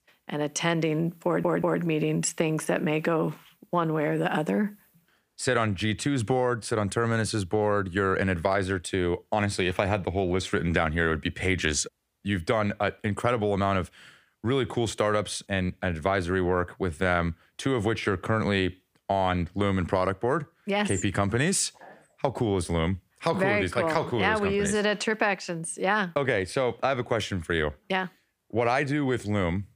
and attending board meetings, things that may go one way or the other. Sit on G2's board. Sit on Terminus's board. You're an advisor to. Honestly, if I had the whole list written down here, it would be pages. You've done an incredible amount of really cool startups and advisory work with them. Two of which are currently on Loom and Product Board. Yes. KP companies. How cool is Loom? How cool is cool. like how cool yeah? We companies? use it at TripActions. Yeah. Okay, so I have a question for you. Yeah. What I do with Loom